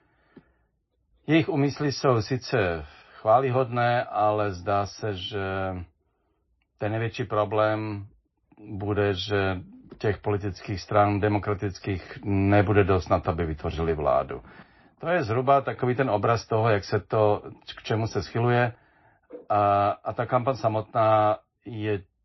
jejich úmysly jsou sice chválihodné, ale zdá se, že ten největší problém bude, že těch politických stran demokratických nebude dostat, aby vytvořili vládu. To je zhruba takový ten obraz toho, jak se to k čemu se schyluje. A, a ta kampan samotná je